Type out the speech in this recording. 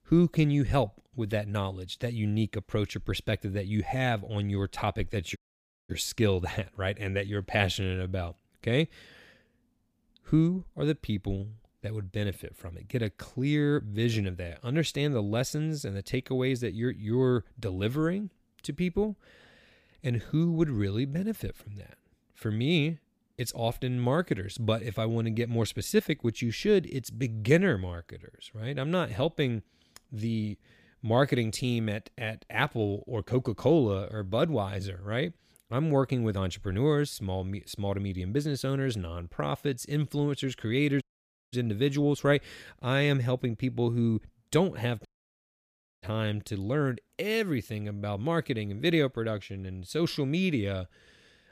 who can you help with that knowledge, that unique approach or perspective that you have on your topic that you're skilled at, right? And that you're passionate about, okay? Who are the people? that would benefit from it. Get a clear vision of that. Understand the lessons and the takeaways that you're you're delivering to people and who would really benefit from that. For me, it's often marketers, but if I want to get more specific which you should, it's beginner marketers, right? I'm not helping the marketing team at at Apple or Coca-Cola or Budweiser, right? I'm working with entrepreneurs, small, small to medium business owners, nonprofits, influencers, creators, individuals, right? I am helping people who don't have time to learn everything about marketing and video production and social media.